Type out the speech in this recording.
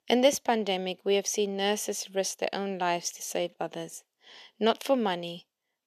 In this pandemic we have seen nurses risk their own lives to save others not for money